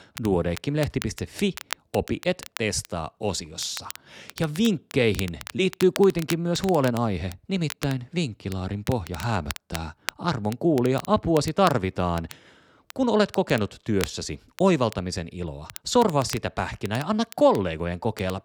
duodekimlehti.fi. Opi et testaa osiossa. Ja vinkkeihin liittyy kuitenkin myös huolenaihe, nimittäin vinkkilaarin pohja häämöttää. Arvon kuulija, apuasi tarvitaan. Kun olet kokenut työssäsi oivaltamisen iloa, sorvaa sitä pähkinä ja anna kollegojen kokeilla,